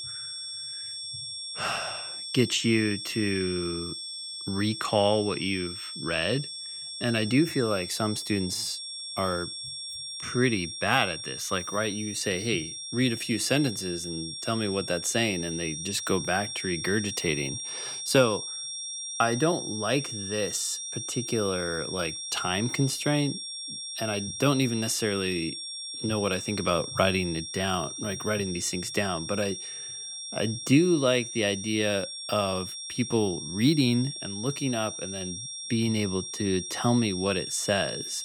get you to recall what you've read and i do feel like some students are pretty bad at this like right you say hey read a few sentences and tell me what that's saying and they just go back to regurgitating so i don't like this particular like time constraint and i don't even necessarily know what i think about writing it down like writing these things down but i i do like the idea of people reading and looking up, and then being able to tell me what it says,